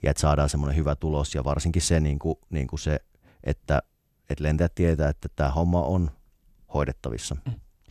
ja että saadaan semmoinen hyvä tulos, ja varsinkin se, niin kuin, niin kuin se että, että lentäjät tietää, että tämä homma on hoidettavissa.